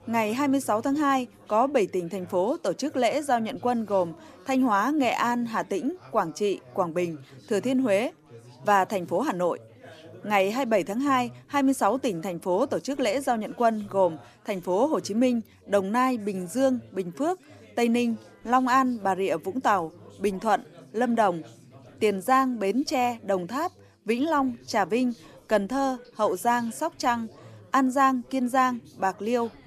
Ngày 26 tháng 2 có 7 tỉnh thành phố tổ chức lễ giao nhận quân gồm Thanh Hóa, Nghệ An, Hà Tĩnh, Quảng Trị, Quảng Bình, Thừa Thiên Huế và thành phố Hà Nội. Ngày 27 tháng 2, 26 tỉnh thành phố tổ chức lễ giao nhận quân gồm thành phố Hồ Chí Minh, Đồng Nai, Bình Dương, Bình Phước, Tây Ninh, Long An, Bà Rịa Vũng Tàu, Bình Thuận, Lâm Đồng, Tiền Giang, Bến Tre, Đồng Tháp, Vĩnh Long, Trà Vinh, Cần Thơ, Hậu Giang, Sóc Trăng, An Giang, Kiên Giang, Bạc Liêu,